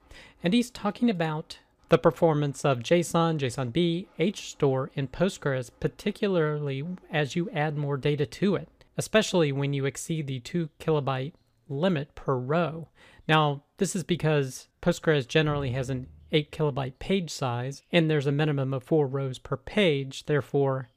and he's talking about the performance of JSON, JSONB, HStore in Postgres, particularly as you add more data to it, especially when you exceed the two kilobyte limit per row. Now, this is because Postgres generally has an 8 kilobyte page size, and there's a minimum of four rows per page, therefore,